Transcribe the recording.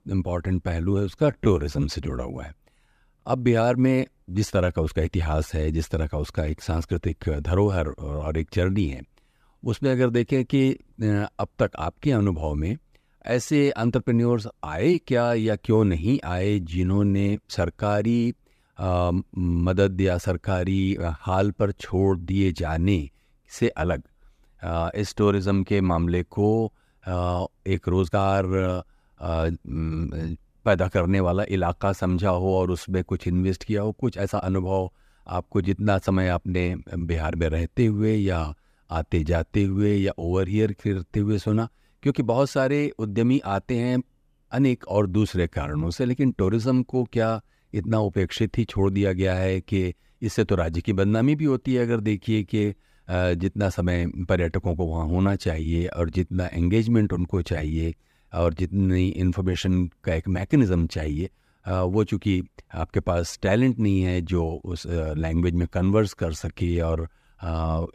important पहलू है उसका टूरिज्म से जुड़ा हुआ है अब बिहार में जिस तरह का उसका इतिहास है जिस तरह का उसका एक सांस्कृतिक धरोहर और एक जर्नी है उसमें अगर देखें कि अब तक आपके अनुभव में ऐसे अंतरप्रेन्योर्स आए क्या या क्यों नहीं आए जिन्होंने सरकारी आ, मदद या सरकारी आ, हाल पर छोड़ दिए जाने से अलग आ, इस टूरिज़म के मामले को आ, एक रोज़गार पैदा करने वाला इलाका समझा हो और उसमें कुछ इन्वेस्ट किया हो कुछ ऐसा अनुभव आपको जितना समय आपने बिहार में रहते हुए या आते जाते हुए या ओवर हीयर फिरते हुए सुना क्योंकि बहुत सारे उद्यमी आते हैं अनेक और दूसरे कारणों से लेकिन टूरिज्म को क्या इतना उपेक्षित ही छोड़ दिया गया है कि इससे तो राज्य की बदनामी भी होती है अगर देखिए कि जितना समय पर्यटकों को वहाँ होना चाहिए और जितना एंगेजमेंट उनको चाहिए और जितनी इन्फॉर्मेशन का एक मैकनिज़म चाहिए वो चूँकि आपके पास टैलेंट नहीं है जो उस लैंग्वेज में कन्वर्स कर सके और